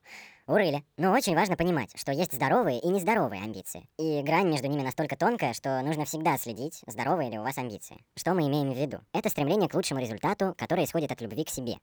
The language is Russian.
Урыли, но очень важно понимать, что есть здоровые и нездоровые амбиции. И грань между ними настолько тонкая, что нужно всегда следить, здоровые ли у вас амбиции. Что мы имеем в виду? Это стремление к лучшему результату, который исходит от любви к себе.